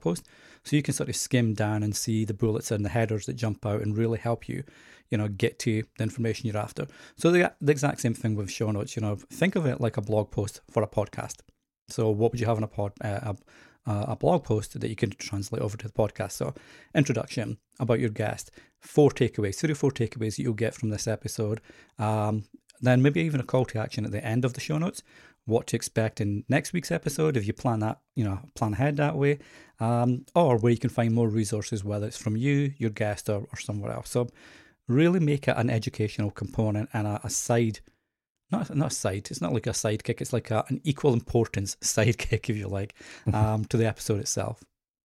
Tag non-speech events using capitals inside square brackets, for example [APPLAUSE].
post so you can sort of skim down and see the bullets and the headers that jump out and really help you, you know, get to the information you're after. So the, the exact same thing with show notes. You know, think of it like a blog post for a podcast. So what would you have on a, pod, a a a blog post that you can translate over to the podcast? So introduction about your guest, four takeaways, three or four takeaways that you'll get from this episode. Um, then maybe even a call to action at the end of the show notes, what to expect in next week's episode, if you plan that you know plan ahead that way, um, or where you can find more resources, whether it's from you, your guest or, or somewhere else. So really make it an educational component and a, a side not, not a side, it's not like a sidekick. it's like a, an equal importance sidekick, if you like, um, [LAUGHS] to the episode itself.